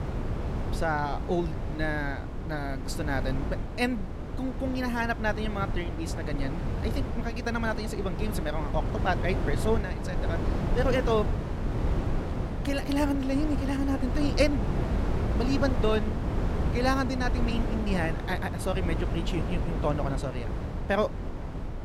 sa old na na gusto natin. And kung, kung hinahanap natin yung mga turn-based na ganyan, I think makikita naman natin yung sa ibang games. Meron mga Octopath, right? Persona, etc. Pero eto, kailangan nila yun eh. Kailangan natin ito eh. And, maliban doon, kailangan din natin maintindihan. Sorry, medyo preach yung, yung tono ko na sorry ah. Pero,